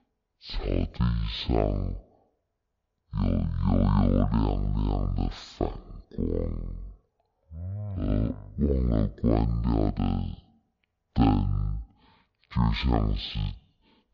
草地上有油油亮亮的反光。嗯、而忘了关掉的灯，就像是